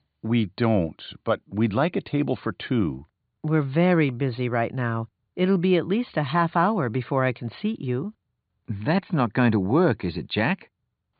We don't, but we'd like a table for two. We're very busy right now. It'll be at least a half hour before I can seat you. That's not going to work, is it, Jack?